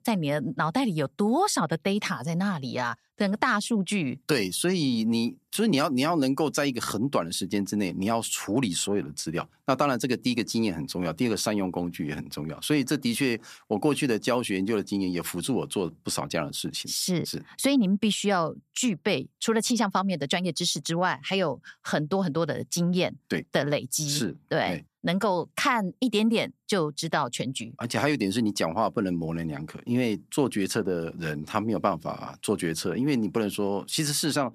在你的脑袋里有多少的 data 在那里啊？整个大数据，对，所以你，所以你要，你要能够在一个很短的时间之内，你要处理所有的资料。那当然，这个第一个经验很重要，第二个善用工具也很重要。所以这的确，我过去的教学研究的经验也辅助我做不少这样的事情。是是，所以你们必须要具备除了气象方面的专业知识之外，还有很多很多的经验对的累积。是，对。能够看一点点就知道全局，而且还有一点是你讲话不能模棱两可，因为做决策的人他没有办法做决策，因为你不能说。其实事实上